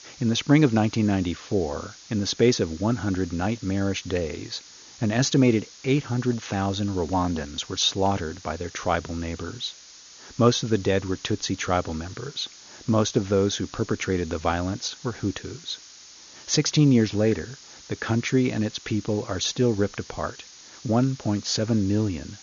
In the spring of 1994, in the space of 100 nightmarish days, an estimated 800,000 Rwandans were slaughtered by their tribal neighbors. Most of the dead were Tutsi tribal members. Most of those who perpetrated the violence were Hutus. Sixteen years later, the country and its people are still ripped apart. 1.7 million